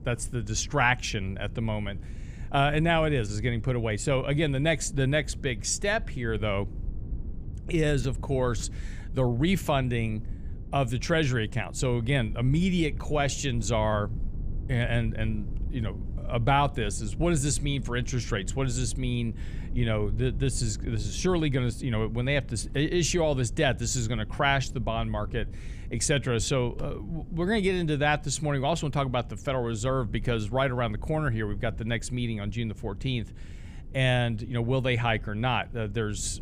that's the distraction at the moment uh, and now it is it's getting put away so again the next the next big step here though is of course the refunding of the treasury account so again immediate questions are and and you know about this is what does this mean for interest rates what does this mean you know that this is this is surely going to you know when they have to issue all this debt this is going to crash the bond market etc so uh, we're going to get into that this morning we also want to talk about the federal reserve because right around the corner here we've got the next meeting on June the 14th and you know will they hike or not uh, there's